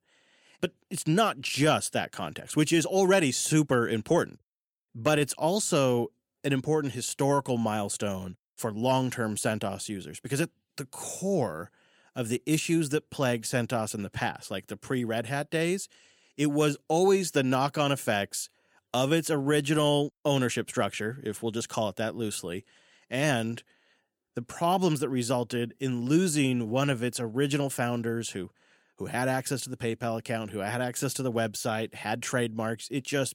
But it's not just that context, which is already super important, but it's also an important historical milestone for long term CentOS users, because at the core, of the issues that plagued CentOS in the past like the pre-Red Hat days it was always the knock-on effects of its original ownership structure if we'll just call it that loosely and the problems that resulted in losing one of its original founders who who had access to the PayPal account who had access to the website had trademarks it just